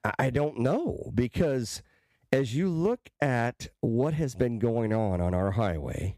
I don't know because as you look at what has been going on on our highway,